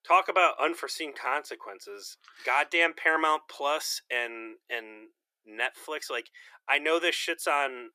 Talk about unforeseen consequences. Goddamn Paramount Plus and and Netflix like I know this shit's on